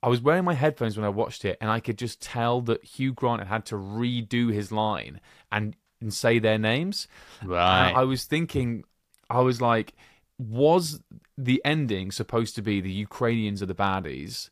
i was wearing my headphones when i watched it and i could just tell that hugh grant had had to redo his line and, and say their names right and i was thinking i was like was the ending supposed to be the ukrainians are the baddies